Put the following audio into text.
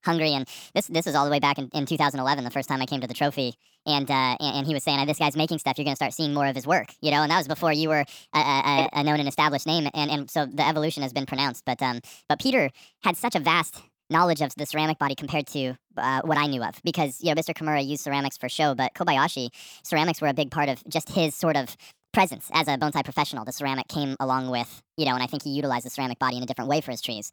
hungry and this this was all the way back in in 2011 the first time i came to the trophy and, uh, and and he was saying, this guy's making stuff. You're going to start seeing more of his work, you know. And that was before you were a, a, a known and established name. And and so the evolution has been pronounced. But um, but Peter had such a vast knowledge of the ceramic body compared to uh, what I knew of, because you know, Mister Kamura used ceramics for show, but Kobayashi ceramics were a big part of just his sort of presence as a bone tie professional the ceramic came along with you know and i think he utilized the ceramic body in a different way for his trees